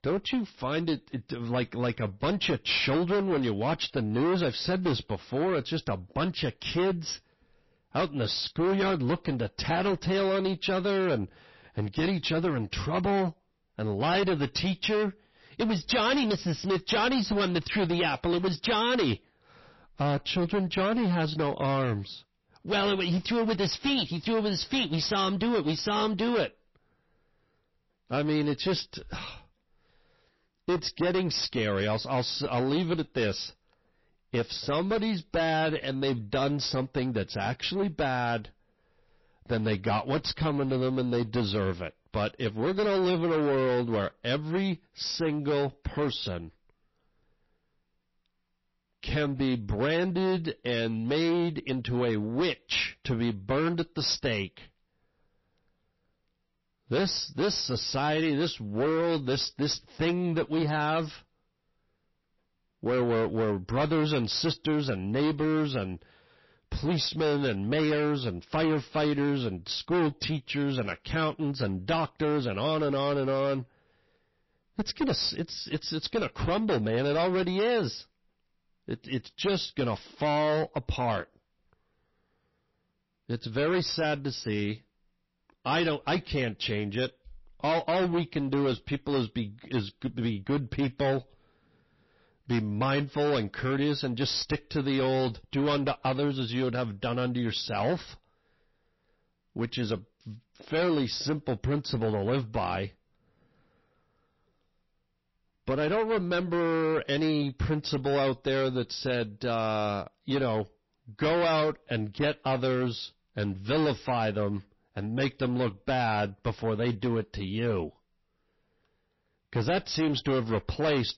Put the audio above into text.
Don't you find it, it like like a bunch of children when you watch the news? I've said this before, it's just a bunch of kids out in the schoolyard looking to tattle tale on each other and, and get each other in trouble and lie to the teacher. It was Johnny, Mrs. Smith. Johnny's the one that threw the apple. It was Johnny. Uh, children, Johnny has no arms. Well, it, he threw it with his feet. He threw it with his feet. We saw him do it. We saw him do it. I mean, it's just. It's getting scary. I'll, I'll, I'll leave it at this. If somebody's bad and they've done something that's actually bad, then they got what's coming to them and they deserve it. But if we're going to live in a world where every single person can be branded and made into a witch to be burned at the stake this this society this world this this thing that we have where we're where brothers and sisters and neighbors and policemen and mayors and firefighters and school teachers and accountants and doctors and on and on and on it's gonna it's it's, it's gonna crumble man it already is it, it's just going to fall apart it's very sad to see i don't i can't change it all all we can do as people is be is be good people be mindful and courteous and just stick to the old do unto others as you would have done unto yourself which is a fairly simple principle to live by but I don't remember any principle out there that said, uh, you know, go out and get others and vilify them and make them look bad before they do it to you. Because that seems to have replaced